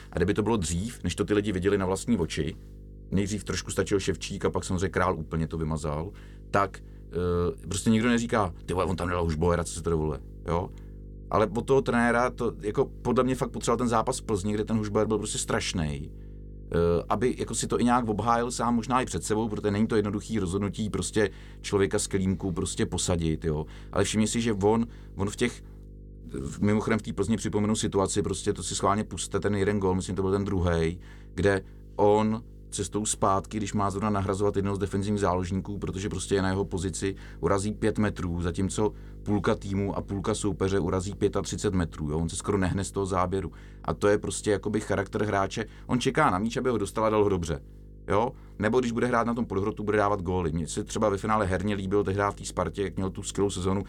a kdyby to bylo dřív, než to ty lidi viděli na vlastní oči, nejdřív trošku stačil ševčík a pak samozřejmě král úplně to vymazal, tak e, prostě nikdo neříká, ty vole, on tam dělal už bojera, co se to dovoluje, jo. Ale od toho trenéra, to, jako podle mě fakt potřeboval ten zápas v Plzni, kde ten Bojer byl prostě strašný, e, aby jako si to i nějak obhájil sám možná i před sebou, protože není to jednoduchý rozhodnutí prostě člověka z klímku prostě posadit, jo. Ale všimně si, že on, on v těch v, Mimochodem v té Plzni připomenul situaci, prostě to si schválně puste ten jeden gol, myslím, to byl ten druhý, kde on Cestou zpátky, když má zrovna nahrazovat jednoho z defenzivních záložníků, protože prostě je na jeho pozici urazí 5 metrů, zatímco půlka týmu a půlka soupeře urazí 35 metrů. Jo? On se skoro nehne z toho záběru. A to je prostě charakter hráče, on čeká na míč, aby ho dostala dalho dobře. Jo? Nebo když bude hrát na tom podhrotu, bude dávat góly. Mně se třeba ve finále herně líbilo, tehdy hrál v té Spartě, jak měl tu skvělou sezonu.